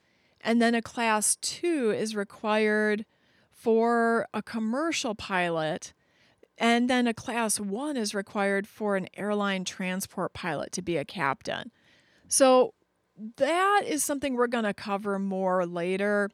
and then a class two is required for a commercial pilot, and then a class one is required for an airline transport pilot to be a captain. So that is something we're going to cover more later